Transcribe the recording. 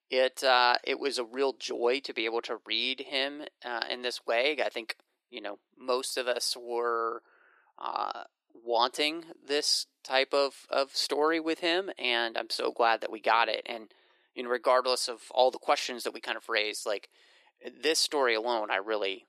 It uh, it was a real joy to be able to read him uh, in this way. I think you know most of us were uh, wanting this type of, of story with him, and I'm so glad that we got it. And you know, regardless of all the questions that we kind of raised, like this story alone, I really,